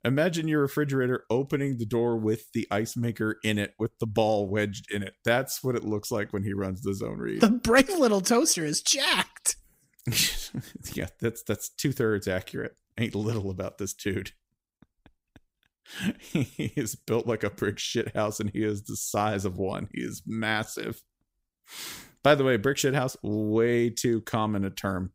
Imagine your refrigerator opening the door with the ice maker in it, with the ball wedged in it. That's what it looks like when he runs the zone read. The brave little toaster is jacked. yeah, that's that's two thirds accurate. Ain't little about this dude. he is built like a brick shit house and he is the size of one. He is massive. By the way, brick shit house, way too common a term.